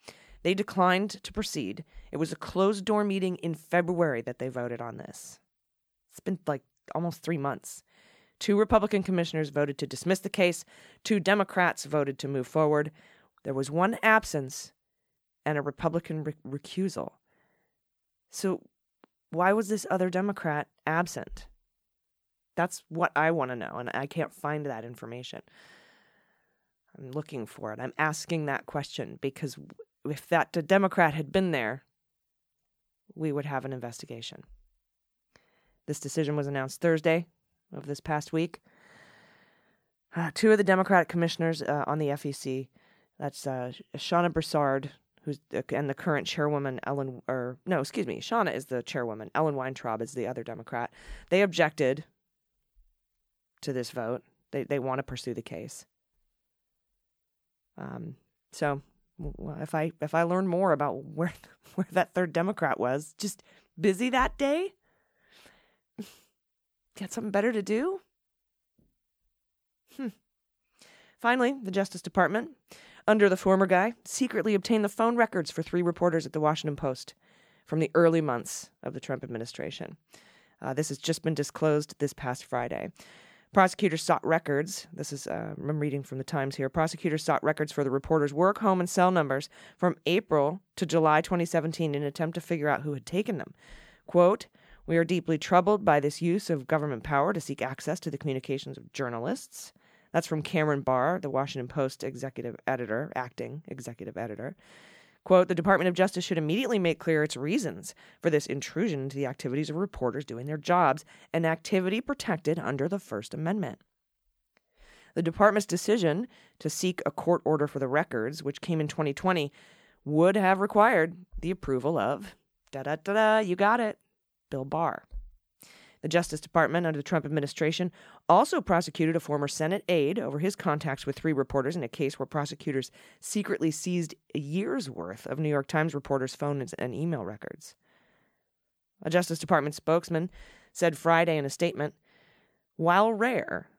They declined to proceed. It was a closed door meeting in February that they voted on this. It's been like almost three months. Two Republican commissioners voted to dismiss the case. Two Democrats voted to move forward. There was one absence and a Republican recusal. So, why was this other Democrat absent? That's what I want to know, and I can't find that information. I'm looking for it. I'm asking that question because if that Democrat had been there, we would have an investigation. This decision was announced Thursday. Of this past week, uh, two of the Democratic commissioners uh, on the FEC—that's uh, Shauna Bressard, who's uh, and the current chairwoman Ellen—or no, excuse me, Shauna is the chairwoman. Ellen Weintraub is the other Democrat. They objected to this vote. They—they want to pursue the case. Um, so, well, if I if I learn more about where where that third Democrat was, just busy that day. Got something better to do? Hmm. Finally, the Justice Department, under the former guy, secretly obtained the phone records for three reporters at the Washington Post from the early months of the Trump administration. Uh, this has just been disclosed this past Friday. Prosecutors sought records. This is, uh, I'm reading from the Times here. Prosecutors sought records for the reporters' work, home, and cell numbers from April to July 2017 in an attempt to figure out who had taken them. Quote, we are deeply troubled by this use of government power to seek access to the communications of journalists. That's from Cameron Barr, the Washington Post executive editor, acting executive editor. Quote, the Department of Justice should immediately make clear its reasons for this intrusion into the activities of reporters doing their jobs, an activity protected under the First Amendment. The department's decision to seek a court order for the records, which came in 2020, would have required the approval of da da da you got it. Bill Barr. The Justice Department under the Trump administration also prosecuted a former Senate aide over his contacts with three reporters in a case where prosecutors secretly seized a year's worth of New York Times reporters' phones and email records. A Justice Department spokesman said Friday in a statement While rare,